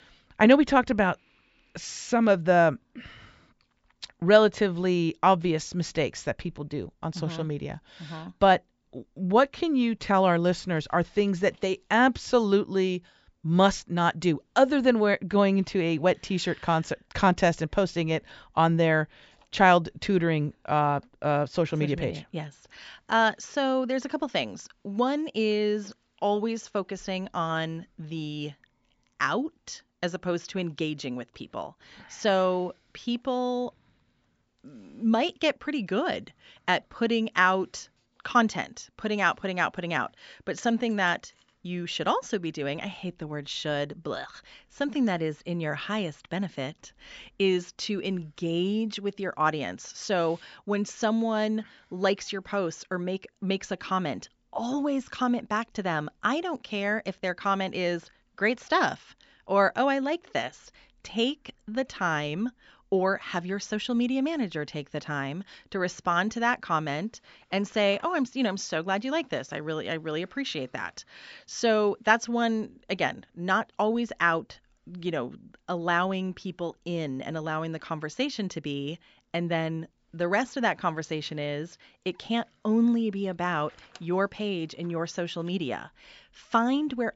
I know we talked about some of the relatively obvious mistakes that people do on mm-hmm. social media mm-hmm. but what can you tell our listeners are things that they absolutely must not do other than we're going into a wet t shirt contest and posting it on their child tutoring uh, uh, social, social media, media page? Yes. Uh, so there's a couple things. One is always focusing on the out as opposed to engaging with people. So people might get pretty good at putting out content putting out putting out putting out but something that you should also be doing I hate the word should blech, something that is in your highest benefit is to engage with your audience so when someone likes your posts or make makes a comment always comment back to them I don't care if their comment is great stuff or oh I like this take the time or have your social media manager take the time to respond to that comment and say, "Oh, I'm, you know, I'm so glad you like this. I really I really appreciate that." So, that's one again, not always out, you know, allowing people in and allowing the conversation to be and then the rest of that conversation is it can't only be about your page and your social media. Find where